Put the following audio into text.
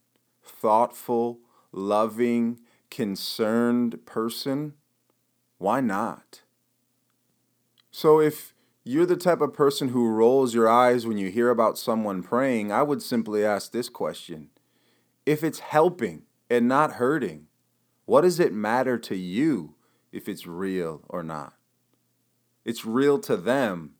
thoughtful, loving, concerned person? Why not? So if you're the type of person who rolls your eyes when you hear about someone praying. I would simply ask this question If it's helping and not hurting, what does it matter to you if it's real or not? It's real to them